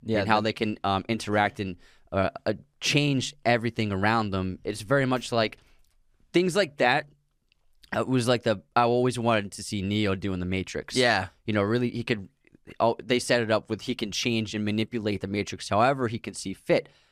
yeah, and them. how they can um, interact and uh, uh, change everything around them, it's very much like things like that. It was like the, I always wanted to see Neo doing the Matrix. Yeah. You know, really, he could, oh, they set it up with he can change and manipulate the Matrix however he can see fit.